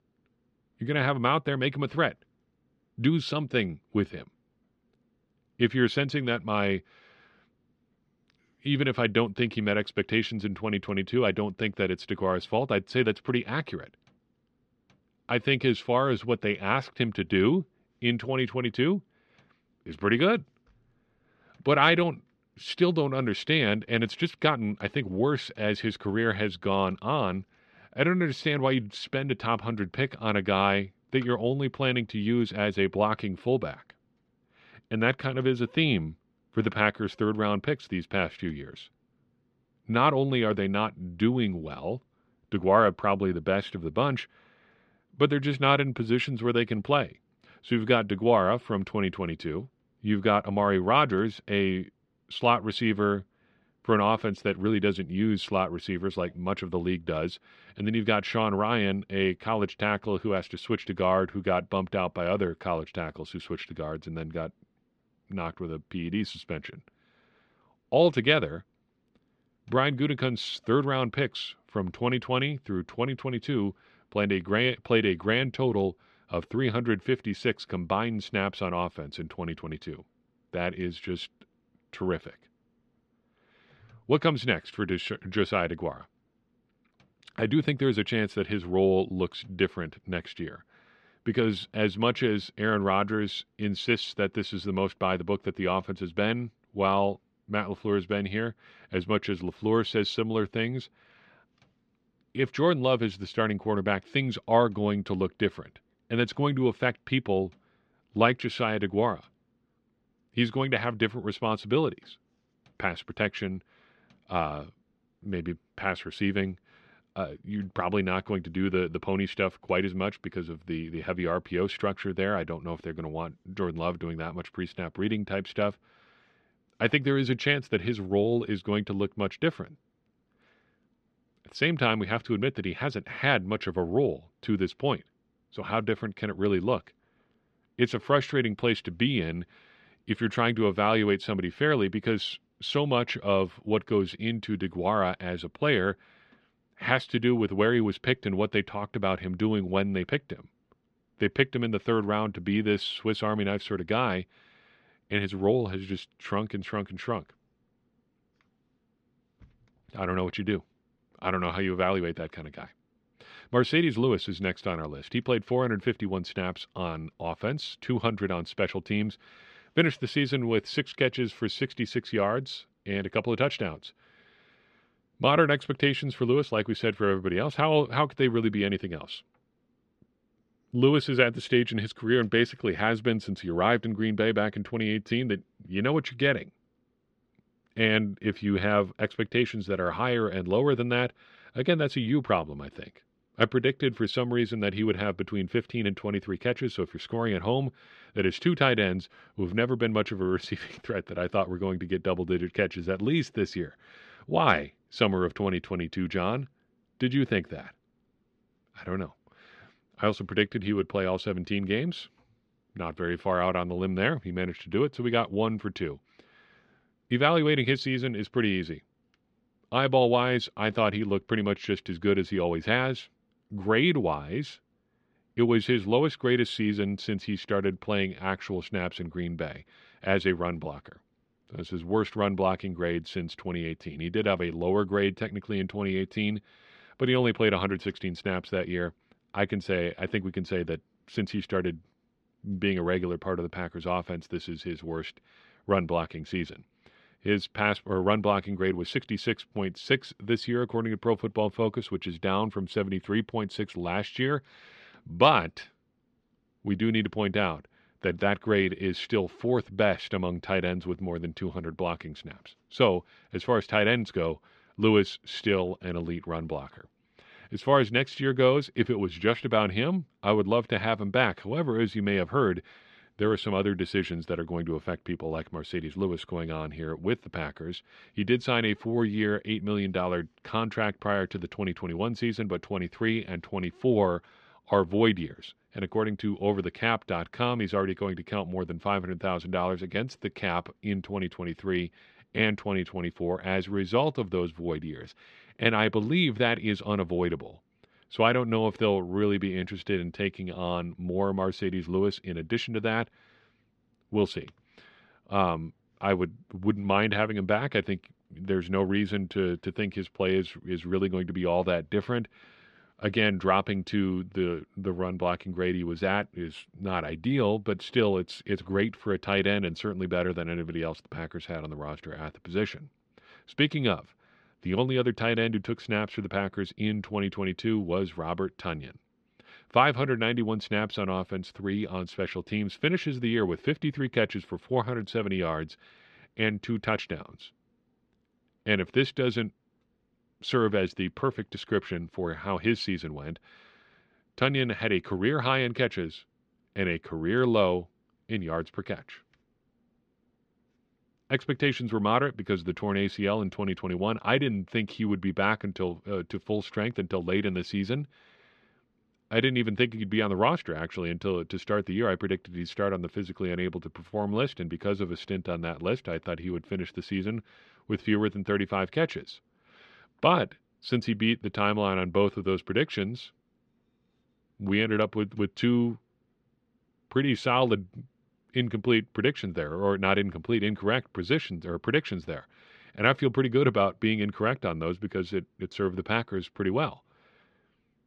You're going to have him out there, make him a threat. Do something with him. If you're sensing that my, even if I don't think he met expectations in 2022, I don't think that it's DeGuara's fault, I'd say that's pretty accurate. I think as far as what they asked him to do in 2022, is pretty good. But I don't, still don't understand. And it's just gotten, I think, worse as his career has gone on. I don't understand why you'd spend a top 100 pick on a guy that you're only planning to use as a blocking fullback. And that kind of is a theme for the Packers' third round picks these past few years. Not only are they not doing well, Deguara probably the best of the bunch, but they're just not in positions where they can play. So you've got Deguara from 2022. You've got Amari Rodgers, a slot receiver for an offense that really doesn't use slot receivers like much of the league does. And then you've got Sean Ryan, a college tackle who has to switch to guard, who got bumped out by other college tackles who switched to guards and then got knocked with a PED suspension. Altogether, Brian Guten's third round picks from 2020 through 2022 played a grand played a grand total. Of 356 combined snaps on offense in 2022. That is just terrific. What comes next for Jos- Josiah DeGuara? I do think there's a chance that his role looks different next year because, as much as Aaron Rodgers insists that this is the most by the book that the offense has been while Matt LaFleur has been here, as much as LaFleur says similar things, if Jordan Love is the starting quarterback, things are going to look different. And that's going to affect people like Josiah DeGuara. He's going to have different responsibilities pass protection, uh, maybe pass receiving. Uh, you're probably not going to do the, the pony stuff quite as much because of the, the heavy RPO structure there. I don't know if they're going to want Jordan Love doing that much pre snap reading type stuff. I think there is a chance that his role is going to look much different. At the same time, we have to admit that he hasn't had much of a role to this point. So, how different can it really look? It's a frustrating place to be in if you're trying to evaluate somebody fairly because so much of what goes into De Guara as a player has to do with where he was picked and what they talked about him doing when they picked him. They picked him in the third round to be this Swiss Army knife sort of guy, and his role has just shrunk and shrunk and shrunk. I don't know what you do, I don't know how you evaluate that kind of guy. Mercedes Lewis is next on our list he played 451 snaps on offense 200 on special teams finished the season with six catches for 66 yards and a couple of touchdowns modern expectations for Lewis like we said for everybody else how how could they really be anything else Lewis is at the stage in his career and basically has been since he arrived in Green Bay back in 2018 that you know what you're getting and if you have expectations that are higher and lower than that again that's a you problem i think i predicted for some reason that he would have between 15 and 23 catches so if you're scoring at home that is two tight ends who've never been much of a receiving threat that i thought were going to get double digit catches at least this year why summer of 2022 john did you think that i don't know i also predicted he would play all 17 games not very far out on the limb there he managed to do it so we got one for two Evaluating his season is pretty easy. Eyeball wise, I thought he looked pretty much just as good as he always has. Grade wise, it was his lowest greatest season since he started playing actual snaps in Green Bay as a run blocker. So That's his worst run blocking grade since 2018. He did have a lower grade technically in 2018, but he only played 116 snaps that year. I can say I think we can say that since he started being a regular part of the Packers offense, this is his worst run blocking season his pass or run blocking grade was 66.6 this year according to Pro Football Focus which is down from 73.6 last year but we do need to point out that that grade is still fourth best among tight ends with more than 200 blocking snaps so as far as tight ends go Lewis still an elite run blocker as far as next year goes if it was just about him I would love to have him back however as you may have heard there are some other decisions that are going to affect people like Mercedes Lewis going on here with the Packers. He did sign a four year, $8 million contract prior to the 2021 season, but 23 and 24 are void years. And according to overthecap.com, he's already going to count more than $500,000 against the cap in 2023 and 2024 as a result of those void years. And I believe that is unavoidable. So I don't know if they'll really be interested in taking on more Mercedes Lewis. In addition to that, we'll see. Um, I would wouldn't mind having him back. I think there's no reason to to think his play is is really going to be all that different. Again, dropping to the the run blocking grade he was at is not ideal, but still, it's it's great for a tight end, and certainly better than anybody else the Packers had on the roster at the position. Speaking of. The only other tight end who took snaps for the Packers in 2022 was Robert Tunyon. 591 snaps on offense, three on special teams, finishes the year with 53 catches for 470 yards and two touchdowns. And if this doesn't serve as the perfect description for how his season went, Tunyon had a career high in catches and a career low in yards per catch. Expectations were moderate because of the torn ACL in 2021. I didn't think he would be back until uh, to full strength until late in the season. I didn't even think he'd be on the roster actually until to start the year. I predicted he'd start on the physically unable to perform list, and because of a stint on that list, I thought he would finish the season with fewer than 35 catches. But since he beat the timeline on both of those predictions, we ended up with with two pretty solid. Incomplete predictions there, or not incomplete, incorrect positions or predictions there. And I feel pretty good about being incorrect on those because it, it served the Packers pretty well.